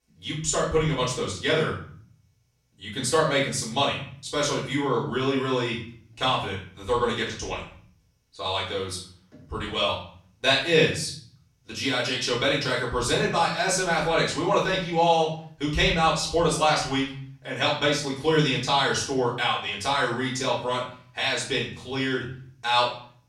You start putting a bunch of those together, you can start making some money, especially if you are really, really confident that they're going to get to 20. So I like those pretty well. That is the G.I. Jake Show betting tracker presented by SM Athletics. We want to thank you all who came out to support us last week and help basically clear the entire store out. The entire retail front has been cleared out.